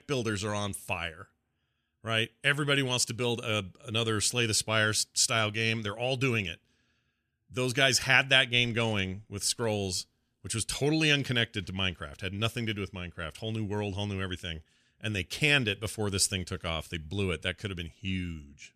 builders are on fire right everybody wants to build a, another slay the spire style game they're all doing it those guys had that game going with scrolls, which was totally unconnected to Minecraft, had nothing to do with Minecraft, whole new world, whole new everything. And they canned it before this thing took off. They blew it. That could have been huge,